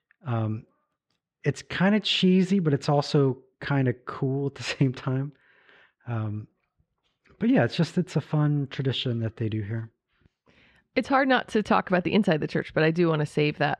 it's kind of cheesy, but it's also kind of cool at the same time. Um, but yeah, it's just it's a fun tradition that they do here. It's hard not to talk about the inside of the church, but I do want to save that